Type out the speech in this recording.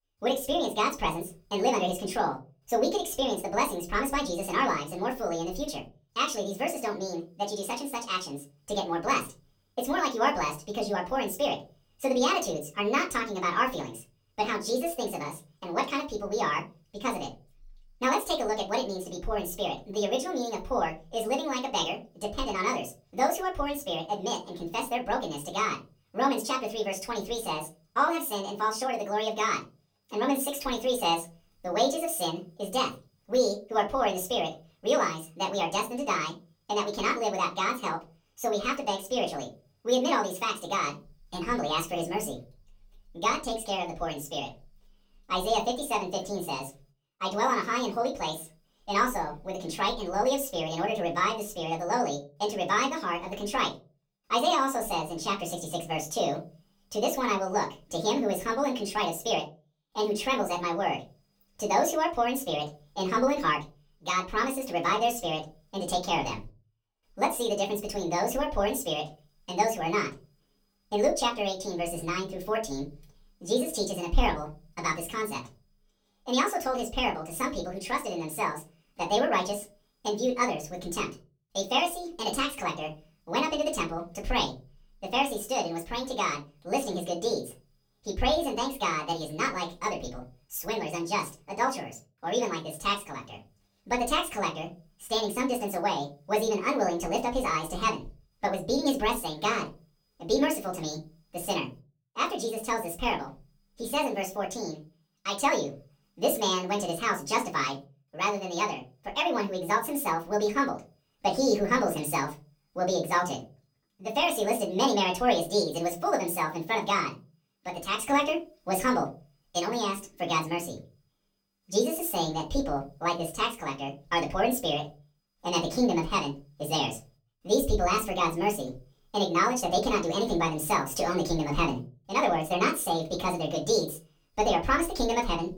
would experience God's presence and live under his control. So, we could experience the blessings promised by Jesus in our lives and more fully in the future. Actually, these verses don't mean that you do such and such actions to get more blessed. It's more like you are blessed because you are poor in spirit. So, the Beatitudes are not talking about our feelings, but how Jesus thinks of us and what kind of people we are because of it. Now let's take a look at what it means to be poor in spirit. The original meaning of poor is living like a beggar, dependent on others. Those who are poor in spirit admit and confess their brokenness to God. Romans chapter 3 verse 23 says, "All have sinned and fall short of the glory of God." And Romans 6:23 says, "The wages of sin is death." We who are poor in the spirit realize that we are destined to die and that we cannot live without God's help so we have to beg spiritually we admit all these facts to God and humbly ask for his mercy god takes care of the poor in spirit isaiah 57:15 says i dwell on a high and holy place and also with the contrite and lowly of spirit in order to revive the spirit of the lowly and to revive the heart of the contrite. Isaiah also says in chapter 66, verse 2, To this one I will look, to him who is humble and contrite of spirit, and who trembles at my word. To those who are poor in spirit and humble in heart, God promises to revive their spirit and to take care of them. Let's see the difference between those who are poor in spirit and those who are not. In Luke chapter 18, verses 9 through 14, Jesus teaches in a parable about this concept. And he also told his parable to some people who trusted in themselves that they were righteous and viewed others with contempt. A Pharisee and a tax collector went up into the temple to pray. The Pharisee stood and was praying to God, listing his good deeds. He prays and thanks God that he is not like other people, swindlers, unjust, adulterers, or even like this tax collector. But the tax collector, standing some distance away, was even unwilling to lift up his eyes to heaven, but was beating his breast, saying, God, be merciful to me, the sinner. After Jesus tells this parable, he says in verse 14, I tell you, this man went to this house justified rather than the other, for everyone who exalts himself will be humbled, but he who humbles himself will be exalted. The Pharisee listed many meritorious deeds and was full of himself in front of God, but the tax collector was humble and only asked for God's mercy. Jesus is saying that people like this tax collector are the poor in spirit, and that the kingdom of heaven is theirs. These people ask for God's mercy and acknowledge that they cannot do anything by themselves to own the kingdom of heaven. In other words, they're not saved because of their good deeds, but they are promised the kingdom of heaven